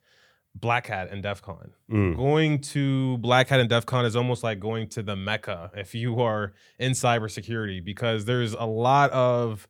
Black Hat and DEF CON. Mm. Going to Black Hat and DEF CON is almost like going to the mecca if you are in cybersecurity because there's a lot of